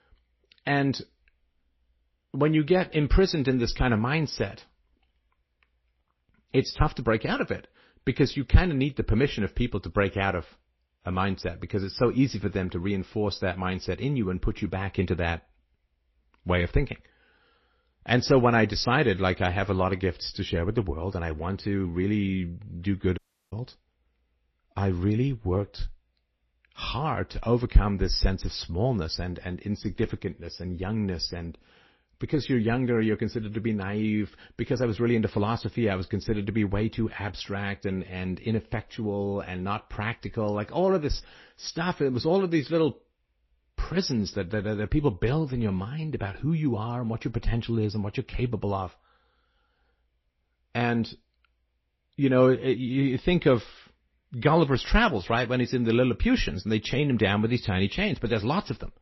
and when you get imprisoned in this kind of mindset it's tough to break out of it because you kind of need the permission of people to break out of a mindset because it's so easy for them to reinforce that mindset in you and put you back into that way of thinking and so when i decided like i have a lot of gifts to share with the world and i want to really do good world i really worked hard to overcome this sense of smallness and, and insignificance and youngness and because you're younger you're considered to be naive because i was really into philosophy i was considered to be way too abstract and and ineffectual and not practical like all of this stuff it was all of these little Prisons that, that, that people build in your mind about who you are and what your potential is and what you're capable of. And, you know, you think of Gulliver's travels, right? When he's in the Lilliputians and they chain him down with these tiny chains, but there's lots of them.